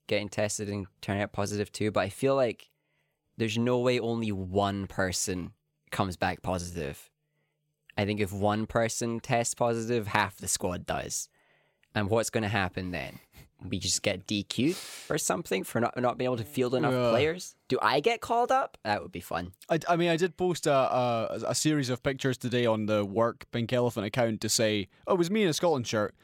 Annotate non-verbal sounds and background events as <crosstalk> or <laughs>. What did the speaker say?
getting tested and turn out positive too but i feel like there's no way only one person comes back positive i think if one person tests positive half the squad does and what's going to happen then. <laughs> We just get DQ'd or something for not not being able to field enough yeah. players. Do I get called up? That would be fun. I, I mean, I did post a, a a series of pictures today on the work pink elephant account to say, oh, it was me in a Scotland shirt,